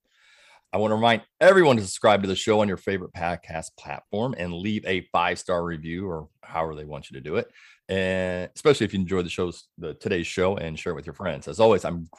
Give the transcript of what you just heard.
I want to remind everyone to subscribe to the show on your favorite podcast platform and leave a five-star review or however they want you to do it. And especially if you enjoy the show's the, today's show and share it with your friends. As always, I'm